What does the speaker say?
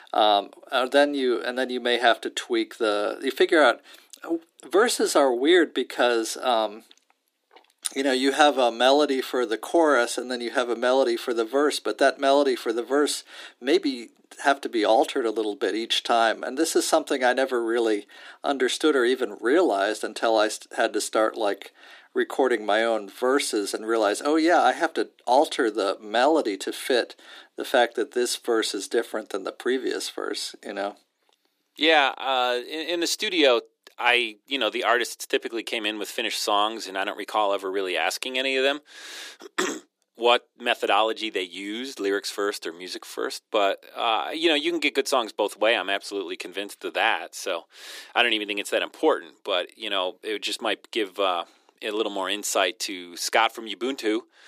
and then you and then you may have to tweak the. You figure out verses are weird because. Um, you know, you have a melody for the chorus and then you have a melody for the verse, but that melody for the verse maybe have to be altered a little bit each time. And this is something I never really understood or even realized until I st- had to start like recording my own verses and realize, "Oh yeah, I have to alter the melody to fit the fact that this verse is different than the previous verse," you know. Yeah, uh in, in the studio I, you know, the artists typically came in with finished songs, and I don't recall ever really asking any of them what methodology they used lyrics first or music first. But, uh, you know, you can get good songs both ways. I'm absolutely convinced of that. So I don't even think it's that important. But, you know, it just might give uh, a little more insight to Scott from Ubuntu.